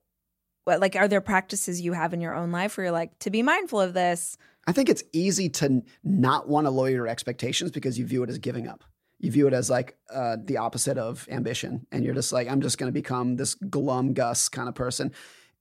Like, are there practices you have in your own life where you're like to be mindful of this? I think it's easy to not want to lower your expectations because you view it as giving up. You view it as like uh the opposite of ambition. And you're just like, I'm just gonna become this glum gus kind of person.